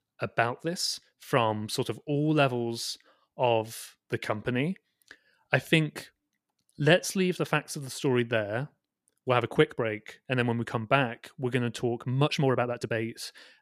about this from sort of all levels of the company. I think let's leave the facts of the story there. We'll have a quick break. And then when we come back, we're going to talk much more about that debate